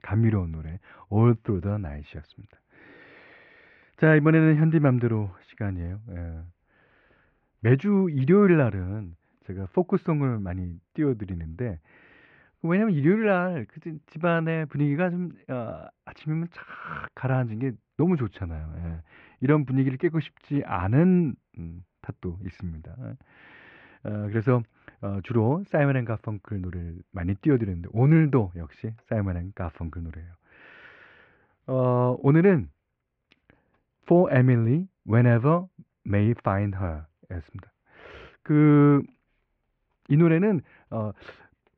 감미로운 노래, All Through the Night이었습니다. 자, 이번에는 현디 맘대로 시간이에요. 예, 매주 일요일 날은 제가 포커 송을 많이 띄워드리는데 왜냐면 일요일날 그 집안의 분위기가 좀 어, 아침이면 착 가라앉은 게 너무 좋잖아요 예. 이런 분위기를 깨고 싶지 않은 음, 탓도 있습니다 예. 어, 그래서 어, 주로 사이먼 앤가펑클 노래를 많이 띄워드리는데 오늘도 역시 사이먼 앤가펑클 노래예요 어, 오늘은 For Emily Whenever May Find Her 였습니다. 그이 노래는 어,